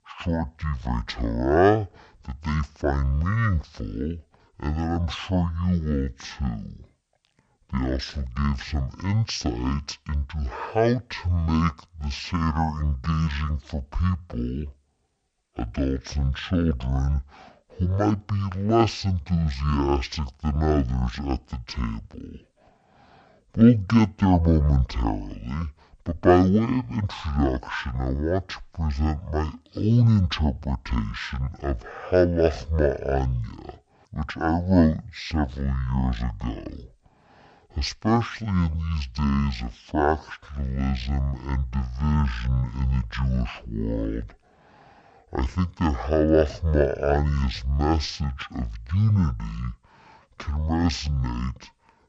short divrei Torah that they find meaningful and that I'm sure you will too. They also gave some insights into how to make the Seder engaging for people. Adults and children who might be less enthusiastic than others at the table. We'll get there momentarily, but by way of introduction, I want to present my own interpretation of Halachma Anya, which I wrote several years ago. Especially in these days of fractionalism and division in the Jewish world, I think that Halachma Anya's message of unity can resonate